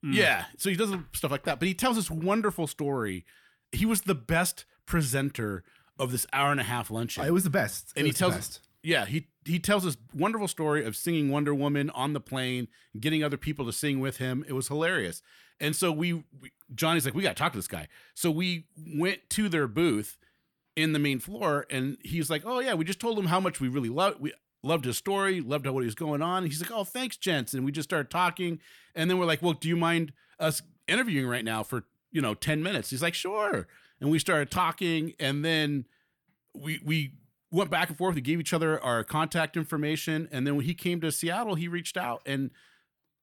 yeah mm. so he does stuff like that but he tells this wonderful story he was the best Presenter of this hour and a half lunch. It was the best. It and he was tells us, yeah, he he tells this wonderful story of singing Wonder Woman on the plane, getting other people to sing with him. It was hilarious. And so we, we Johnny's like, we got to talk to this guy. So we went to their booth in the main floor, and he's like, oh yeah, we just told him how much we really loved we loved his story, loved what he was going on. And he's like, oh thanks, gents, and we just started talking, and then we're like, well, do you mind us interviewing right now for? You know, ten minutes. He's like, sure, and we started talking, and then we we went back and forth. We gave each other our contact information, and then when he came to Seattle, he reached out, and